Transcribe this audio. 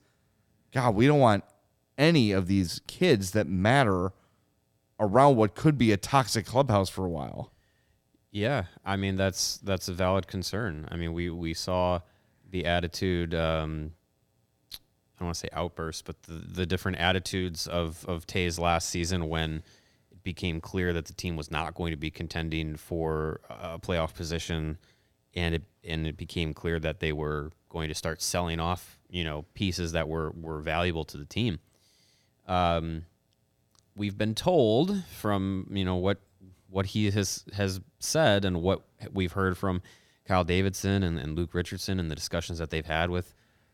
God, we don't want any of these kids that matter around what could be a toxic clubhouse for a while. Yeah. I mean, that's, that's a valid concern. I mean, we, we saw the attitude, um, I don't want to say outburst, but the, the different attitudes of, of Tays last season, when it became clear that the team was not going to be contending for a playoff position. And it, and it became clear that they were going to start selling off, you know, pieces that were, were valuable to the team. Um, We've been told from you know what what he has, has said and what we've heard from Kyle Davidson and, and Luke Richardson and the discussions that they've had with